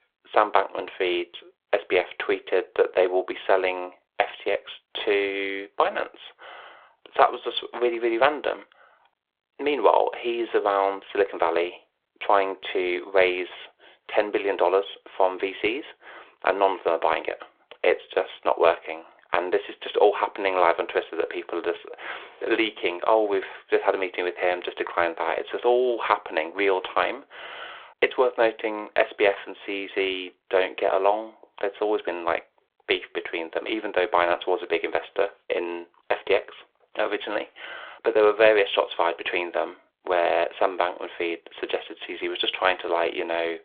Sam Bankman Fried, SBF, tweeted that they will be selling FTX to Binance. So that was just really, really random. Meanwhile, he's around Silicon Valley trying to raise. $10 billion from VCs, and none of them are buying it. It's just not working. And this is just all happening live on Twitter that people are just leaking. Oh, we've just had a meeting with him, just declined that. It's just all happening real time. It's worth noting SBF and CZ don't get along. There's always been like beef between them, even though Binance was a big investor in FTX originally. But there were various shots fired between them where some bank would feed suggested CZ was just trying to like you know